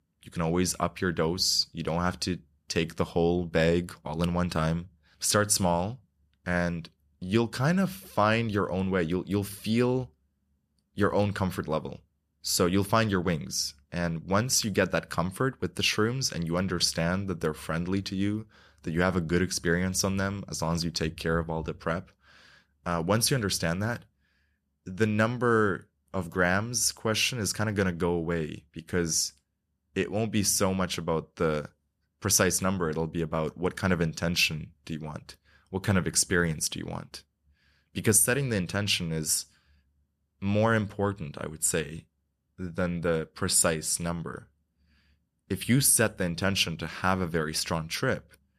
You can always up your dose. You don't have to take the whole bag all in one time. Start small and you'll kind of find your own way. You'll, you'll feel your own comfort level. So you'll find your wings. And once you get that comfort with the shrooms and you understand that they're friendly to you, that you have a good experience on them, as long as you take care of all the prep. Uh, once you understand that the number of grams question is kind of going to go away because it won't be so much about the precise number. It'll be about what kind of intention do you want? What kind of experience do you want? Because setting the intention is more important, I would say, than the precise number. If you set the intention to have a very strong trip,